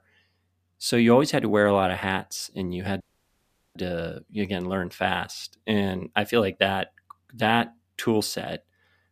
So you always had to wear a lot of hats, and you had to again learn fast. And I feel like that that tool set.